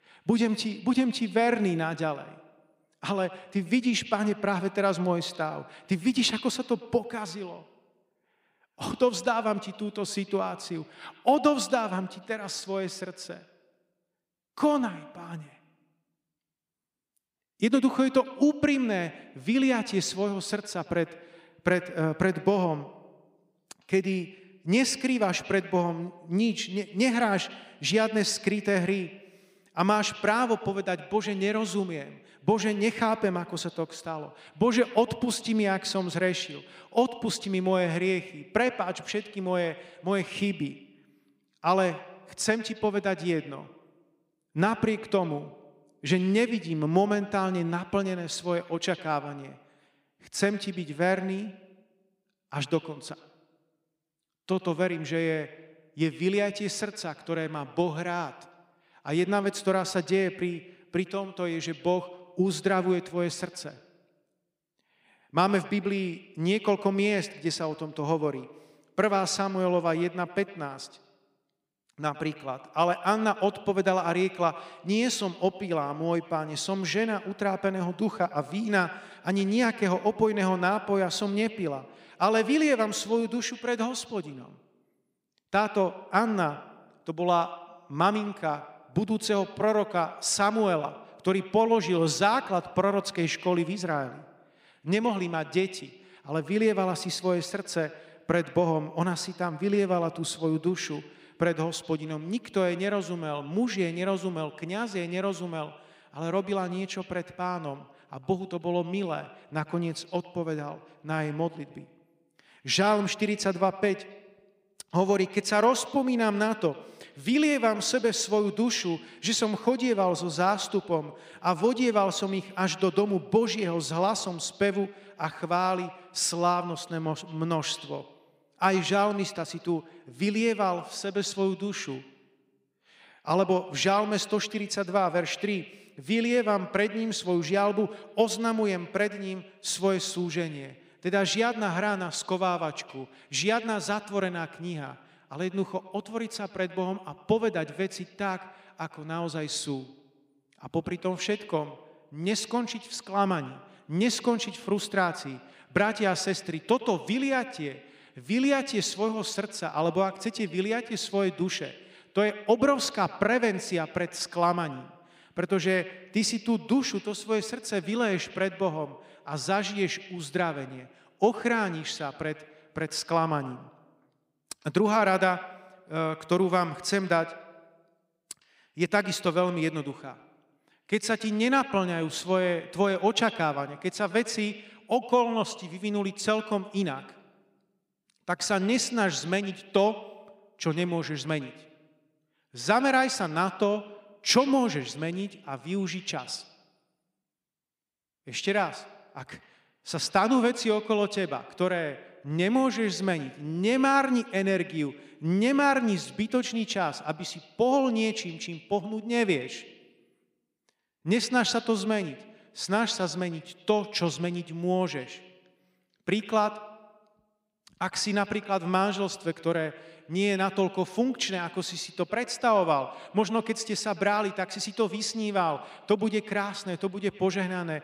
Budem ti, budem ti verný naďalej. Ale ty vidíš, páne, práve teraz môj stav. Ty vidíš, ako sa to pokazilo. Odovzdávam ti túto situáciu. Odovzdávam ti teraz svoje srdce. Konaj, páne. Jednoducho je to úprimné vyliatie svojho srdca pred, pred, uh, pred Bohom, kedy neskrývaš pred Bohom nič, ne, nehráš žiadne skryté hry. A máš právo povedať, Bože, nerozumiem, Bože, nechápem, ako sa to stalo, Bože, odpusti mi, ak som zrešil, odpusti mi moje hriechy, prepáč všetky moje, moje chyby. Ale chcem ti povedať jedno. Napriek tomu, že nevidím momentálne naplnené svoje očakávanie, chcem ti byť verný až do konca. Toto verím, že je, je vyliatie srdca, ktoré má Boh rád. A jedna vec, ktorá sa deje pri, pri, tomto, je, že Boh uzdravuje tvoje srdce. Máme v Biblii niekoľko miest, kde sa o tomto hovorí. Prvá Samuelova 1.15. Napríklad, ale Anna odpovedala a riekla, nie som opilá, môj páne, som žena utrápeného ducha a vína, ani nejakého opojného nápoja som nepila, ale vylievam svoju dušu pred hospodinom. Táto Anna, to bola maminka budúceho proroka Samuela, ktorý položil základ prorockej školy v Izraeli. Nemohli mať deti, ale vylievala si svoje srdce pred Bohom, ona si tam vylievala tú svoju dušu pred Hospodinom. Nikto jej nerozumel, muž jej nerozumel, kniaz jej nerozumel, ale robila niečo pred Pánom a Bohu to bolo milé. Nakoniec odpovedal na jej modlitby. Žálm 42.5 hovorí, keď sa rozpomínam na to, vylievam sebe svoju dušu, že som chodieval so zástupom a vodieval som ich až do domu Božieho s hlasom spevu a chváli slávnostné množstvo. Aj sta si tu vylieval v sebe svoju dušu, alebo v žalme 142 verš 3, vylievam pred ním svoju žalbu, oznamujem pred ním svoje súženie. Teda žiadna hra na skovávačku, žiadna zatvorená kniha, ale jednoducho otvoriť sa pred Bohom a povedať veci tak, ako naozaj sú. A popri tom všetkom neskončiť v sklamaní, neskončiť v frustrácii. Bratia a sestry, toto vyliatie, vyliatie svojho srdca, alebo ak chcete, vyliatie svojej duše, to je obrovská prevencia pred sklamaním. Pretože ty si tú dušu, to svoje srdce, vyleješ pred Bohom a zažiješ uzdravenie, ochrániš sa pred, pred sklamaním. Druhá rada, ktorú vám chcem dať, je takisto veľmi jednoduchá keď sa ti nenaplňajú svoje, tvoje očakávania, keď sa veci, okolnosti vyvinuli celkom inak, tak sa nesnaž zmeniť to, čo nemôžeš zmeniť. Zameraj sa na to, čo môžeš zmeniť a využiť čas. Ešte raz, ak sa stanú veci okolo teba, ktoré nemôžeš zmeniť, nemárni energiu, nemárni zbytočný čas, aby si pohol niečím, čím pohnúť nevieš, Nesnaž sa to zmeniť. Snaž sa zmeniť to, čo zmeniť môžeš. Príklad, ak si napríklad v manželstve, ktoré nie je natoľko funkčné, ako si si to predstavoval, možno keď ste sa brali, tak si si to vysníval, to bude krásne, to bude požehnané